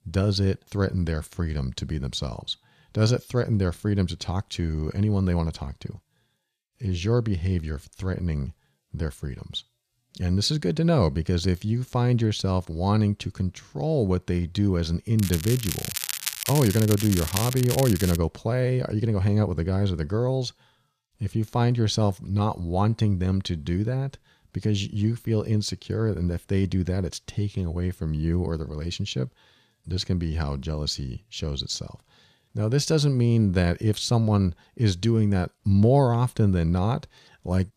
does it threaten their freedom to be themselves? Does it threaten their freedom to talk to anyone they want to talk to? Is your behavior threatening their freedoms? And this is good to know because if you find yourself wanting to control what they do as an individual, oh, you're going to go do your hobby or you're going to go play, are you going to go hang out with the guys or the girls? If you find yourself not wanting them to do that because you feel insecure, and if they do that, it's taking away from you or the relationship. This can be how jealousy shows itself. Now, this doesn't mean that if someone is doing that more often than not, like